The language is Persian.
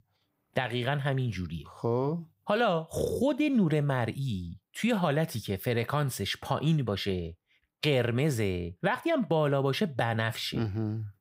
دقیقا همین جوریه خب حالا خود نور مرئی توی حالتی که فرکانسش پایین باشه قرمزه وقتی هم بالا باشه بنفشی